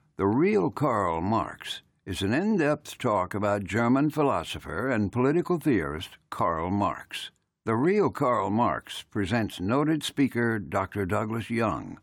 The Real Karl Marx is an in depth talk about German philosopher and political theorist Karl Marx. The Real Karl Marx presents noted speaker Dr. Douglas Young,